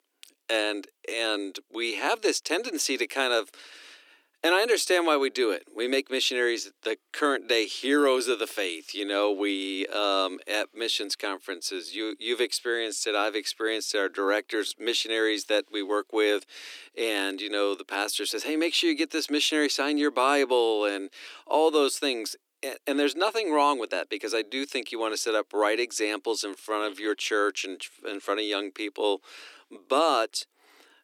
and and we have this tendency to kind of and I understand why we do it. We make missionaries the current day heroes of the faith. You know, we um, at missions conferences. You, you've experienced it. I've experienced it, our directors, missionaries that we work with, and you know, the pastor says, "Hey, make sure you get this missionary sign your Bible and all those things." And, and there's nothing wrong with that because I do think you want to set up right examples in front of your church and in front of young people, but.